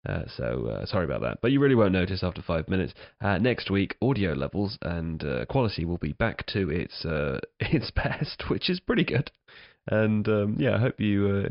uh, so uh, sorry about that, but you really won't notice after five minutes. Uh, next week, audio levels and uh, quality will be back to its uh, its best, which is pretty good. And um, yeah, I hope you uh,